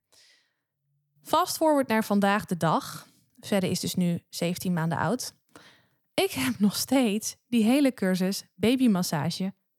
Fast forward naar vandaag de dag. Verder is dus nu 17 maanden oud. Ik heb nog steeds die hele cursus babymassage.